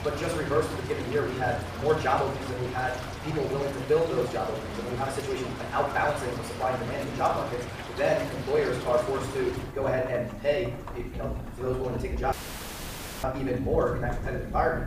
But just reverse to the beginning of the year, we had more job openings than we had people willing to fill those job openings and when you have a situation an outbalancing of supply and demand in the job market then employers are forced to go ahead and pay you know for those willing to take the job even more in that competitive environment